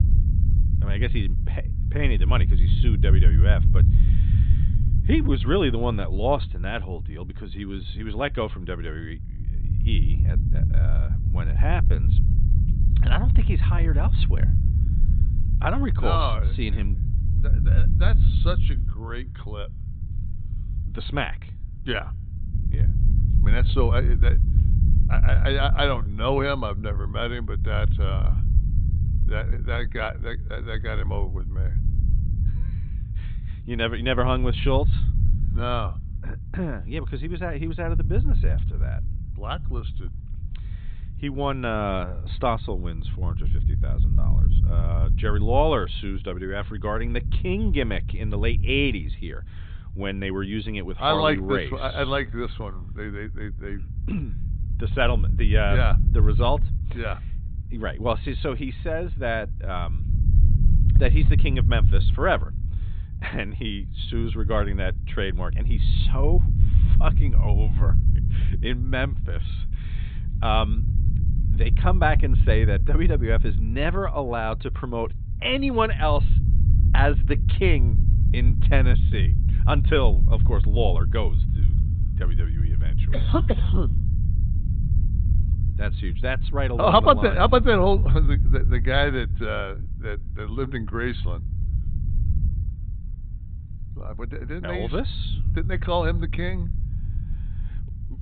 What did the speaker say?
I mean, I guess he didn't pay, pay any of the money because he sued WWF, but he was really the one that lost in that whole deal because he was, he was let go from WWE. E at uh, when it happens, and I don't think he's hired elsewhere. I don't recall no, s- seeing him. That, that, that's such a great clip. The smack. Yeah, yeah. I mean that's so. I that, I, I I don't know him. I've never met him, but that uh, that that got that, that got him over with me. you never you never hung with Schultz. No. yeah, because he was out, he was out of the business after that. Blacklisted. He won uh Stossel wins four hundred fifty thousand dollars. Uh Jerry Lawler sues WF regarding the King gimmick in the late eighties here when they were using it with I Harley like Race. this one. I like this one. They they they, they... the settlement. The uh yeah. the result. Yeah. Right. Well see so he says that um, that he's the king of Memphis forever. And he sues regarding that trademark, and he's so fucking over in Memphis. Um, they come back and say that WWF is never allowed to promote anyone else as the king in Tennessee until, of course, Lawler goes to WWE eventually. That's huge. That's right along. Oh, how the about lines that, How of- about that whole the, the guy that uh, that that lived in Graceland. But didn't Elvis? They, didn't they call him the King?